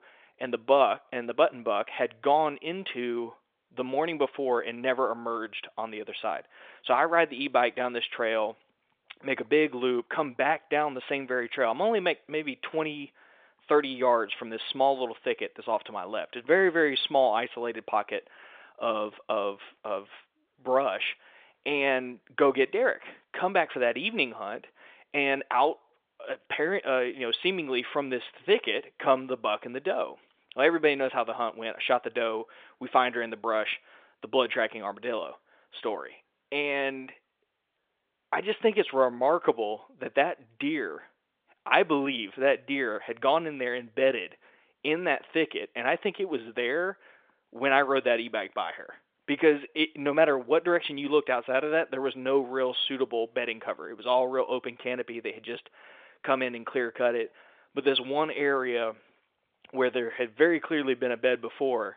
and the buck and the button buck had gone into the morning before and never emerged on the other side. So I ride the e-bike down this trail, make a big loop, come back down the same very trail. I'm only make maybe twenty. Thirty yards from this small little thicket that's off to my left—a very, very small, isolated pocket of of of brush—and go get Derek. Come back for that evening hunt, and out, uh, you know, seemingly from this thicket, come the buck and the doe. Well, everybody knows how the hunt went. I shot the doe. We find her in the brush. The blood tracking armadillo story, and I just think it's remarkable that that deer. I believe that deer had gone in there and bedded in that thicket. And I think it was there when I rode that e bike by her. Because it, no matter what direction you looked outside of that, there was no real suitable bedding cover. It was all real open canopy. They had just come in and clear cut it. But this one area where there had very clearly been a bed before,